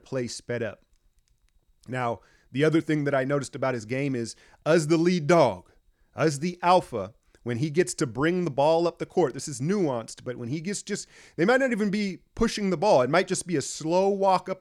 play sped up. Now, the other thing that I noticed about his game is as the lead dog, as the alpha, when he gets to bring the ball up the court this is nuanced but when he gets just they might not even be pushing the ball it might just be a slow walk up